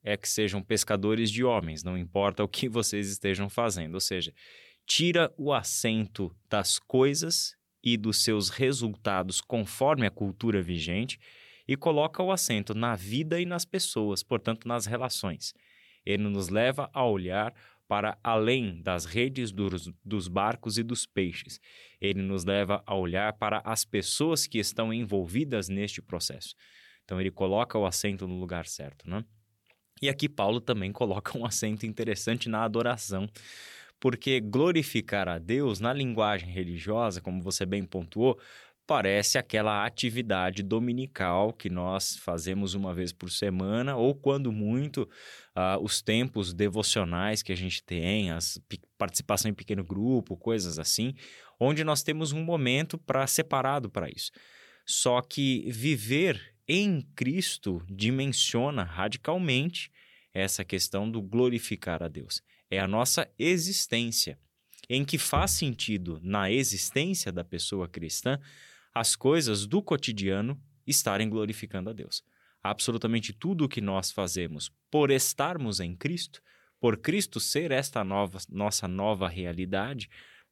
é que sejam pescadores de homens, não importa o que vocês estejam fazendo. Ou seja, tira o assento das coisas e dos seus resultados conforme a cultura vigente e coloca o assento na vida e nas pessoas, portanto, nas relações. Ele nos leva a olhar. Para além das redes dos, dos barcos e dos peixes. Ele nos leva a olhar para as pessoas que estão envolvidas neste processo. Então, ele coloca o acento no lugar certo, né? E aqui, Paulo também coloca um acento interessante na adoração, porque glorificar a Deus, na linguagem religiosa, como você bem pontuou parece aquela atividade dominical que nós fazemos uma vez por semana ou quando muito uh, os tempos devocionais que a gente tem a p- participação em pequeno grupo coisas assim onde nós temos um momento para separado para isso só que viver em Cristo dimensiona radicalmente essa questão do glorificar a Deus é a nossa existência em que faz sentido na existência da pessoa cristã as coisas do cotidiano estarem glorificando a Deus. Absolutamente tudo o que nós fazemos por estarmos em Cristo, por Cristo ser esta nova, nossa nova realidade,